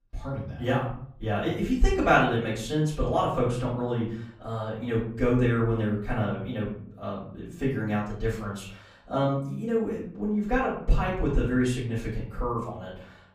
part of that. Yeah. Yeah, if you think about it, it makes sense. But a lot of folks don't really, uh, you know, go there when they're kind of, you know, uh, figuring out the difference. Um, you know, when you've got a pipe with a very significant curve on it.